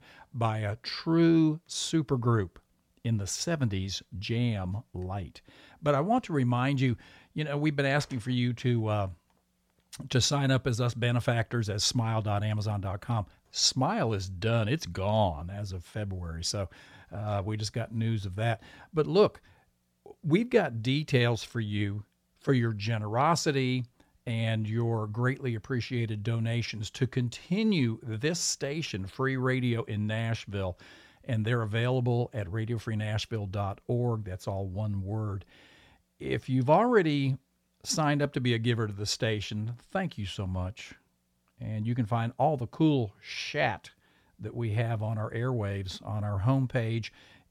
by a true supergroup in the 70s Jam light. But I want to remind you, you know we've been asking for you to, uh, to sign up as us benefactors at smile.amazon.com. Smile is done. It's gone as of February. So uh, we just got news of that. But look, we've got details for you for your generosity and your greatly appreciated donations to continue this station free radio in Nashville and they're available at radiofreenashville.org that's all one word if you've already signed up to be a giver to the station thank you so much and you can find all the cool chat that we have on our airwaves on our homepage